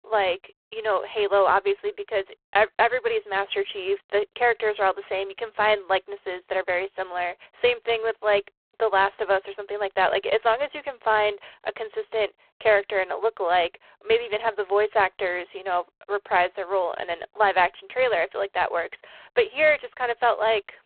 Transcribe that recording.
like you know Halo obviously because everybody's master chief the characters are all the same you can find likenesses that are very similar same thing with like the last of us or something like that like as long as you can find a consistent character and a lookalike maybe even have the voice actors you know reprise their role in a live action trailer i feel like that works but here it just kind of felt like